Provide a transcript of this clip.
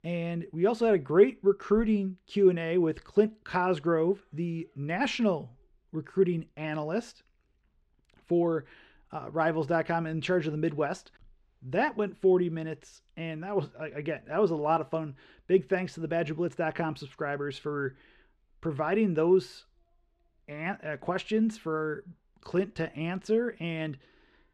And we also had a great recruiting Q&A with Clint Cosgrove, the national recruiting analyst for uh rivals.com in charge of the midwest that went 40 minutes and that was again that was a lot of fun big thanks to the badger blitz.com subscribers for providing those an- uh, questions for clint to answer and